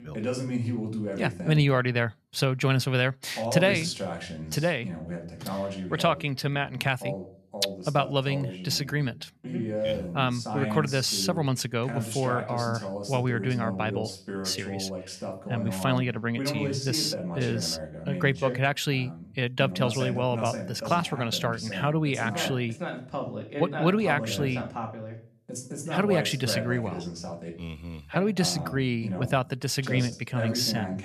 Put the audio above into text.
will yeah many of you already there so join us over there today Thanks. today we're talking to Matt and Kathy about loving disagreement. Yeah, um, we recorded this several months ago before our while we were doing our Bible series, and we finally got to bring it to you. This is a great book. It actually it dovetails really well about this class we're going to start. And how do we actually? What What do we actually? How do we actually disagree well? Mm-hmm. How do we disagree without the disagreement becoming sin?